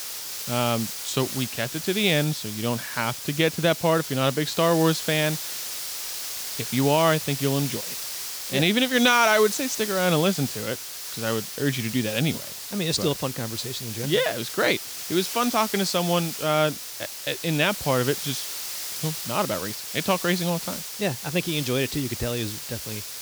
so we kept it to the end. So you don't have to get to that part if you're not a big Star Wars fan. If you are, I think you'll enjoy it. Yeah. and even if you're not i would say stick around and listen to it because i would urge you to do that anyway i mean it's but, still a fun conversation in general yeah it was great it was fun talking to someone uh, in that part of it just you know not about racing they talk racing all the time yeah i think he enjoyed it too you could tell he was definitely